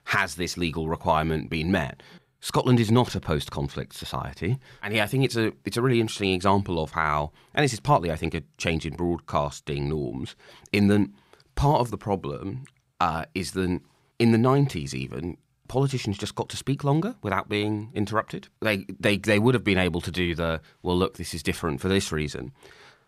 has this legal requirement been met? Scotland is not a post-conflict society, and yeah, I think it's a it's a really interesting example of how. And this is partly, I think, a change in broadcasting norms. In the part of the problem uh, is that in the nineties, even. Politicians just got to speak longer without being interrupted. They, they they would have been able to do the, well, look, this is different for this reason.